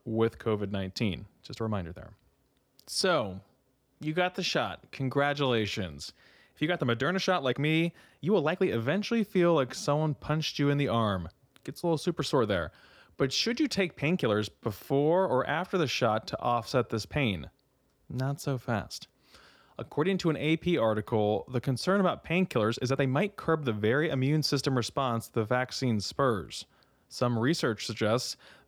with COVID 19. Just a reminder there. So, you got the shot. Congratulations. If you got the Moderna shot like me, you will likely eventually feel like someone punched you in the arm. Gets a little super sore there. But should you take painkillers before or after the shot to offset this pain? Not so fast. According to an AP article, the concern about painkillers is that they might curb the very immune system response the vaccine spurs. Some research suggests